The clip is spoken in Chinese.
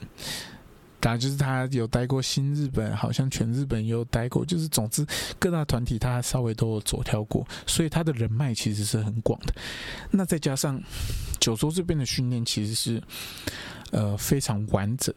，然、啊、就是他有待过新日本，好像全日本也有待过，就是总之各大团体他稍微都有左跳过，所以他的人脉其实是很广的。那再加上九州这边的训练其实是呃非常完